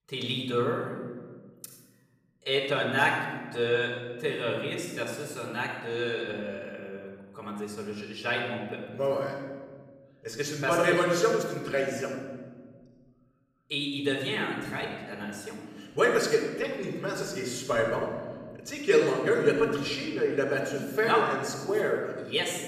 tes leaders, est un acte de terroriste versus un acte de euh, comment dire ça, là, j'aide mon peuple. Là. Ouais ouais. Est-ce que c'est une parce bonne révolution je... ou c'est une trahison? Et il devient un traître de la nation. Là. Ouais parce que techniquement, ça, c'est ce qui est super bon. Tu sais, Killmonger, il a pas triché là, il l'a battu fair non. and square. Là. Yes.